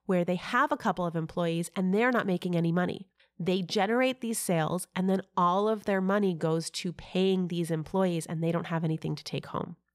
where they have a couple of employees and they're not making any money. They generate these sales and then all of their money goes to paying these employees, and they don't have anything to take home.